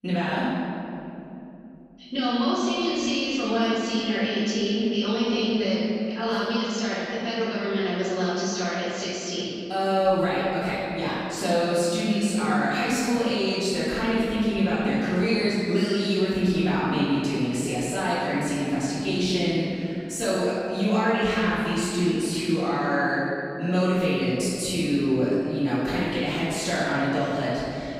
Nevada No most agencies from what i've seen are 18 the only thing that Allowed me to start the federal government. I was allowed to start at 16. Oh, right. Okay. Yeah. So students are high school age, they're kind of thinking about their careers. Lily, you were thinking about maybe doing CSI, crime scene investigation. So you already have these students who are motivated to, you know, kind of get a head start on adulthood.